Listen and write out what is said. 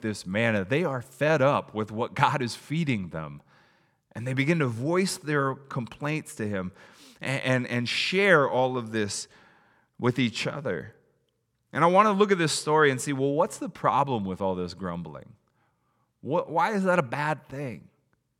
this manna, they are fed up with what God is feeding them. And they begin to voice their complaints to Him and share all of this. With each other. And I wanna look at this story and see well, what's the problem with all this grumbling? What, why is that a bad thing?